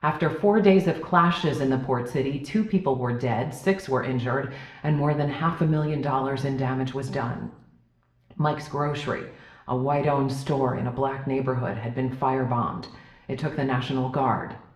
After four days of clashes in the port city, two people were dead, six were injured, and more than half a million dollars in damage was done. Mike's grocery, a white owned store in a black neighborhood, had been firebombed. It took the National Guard.